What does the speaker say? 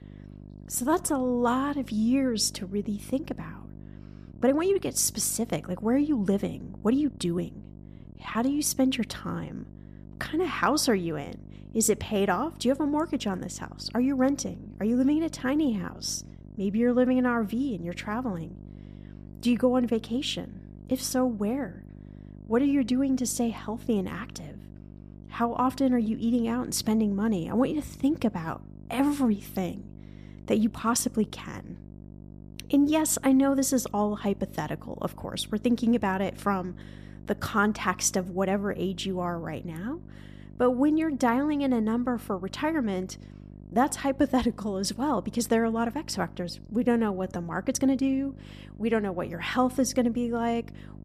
So that's a lot of years to really think about. But I want you to get specific. Like, where are you living? What are you doing? How do you spend your time? What kind of house are you in? Is it paid off? Do you have a mortgage on this house? Are you renting? Are you living in a tiny house? Maybe you're living in an RV and you're traveling. Do you go on vacation? If so, where? What are you doing to stay healthy and active? How often are you eating out and spending money? I want you to think about everything that you possibly can. And yes, I know this is all hypothetical, of course. We're thinking about it from the context of whatever age you are right now. But when you're dialing in a number for retirement, that's hypothetical as well because there are a lot of x factors. We don't know what the market's going to do. We don't know what your health is going to be like.